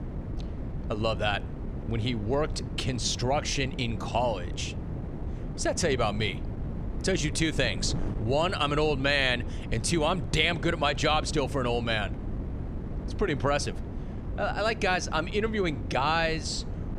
I love that. When he worked construction in college. What's that tell you about me? It tells you two things. One, I'm an old man. And two, I'm damn good at my job still for an old man. It's pretty impressive. I, I like guys. I'm interviewing guys